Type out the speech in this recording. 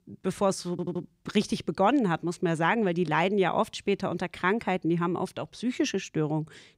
bevor es so richtig begonnen hat, muss man ja sagen, weil die leiden ja oft später unter Krankheiten, die haben oft auch psychische Störungen,